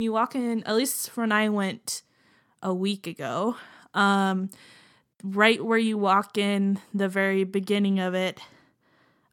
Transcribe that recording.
you walk in, at least when I went a week ago, um, right where you walk in the very beginning of it,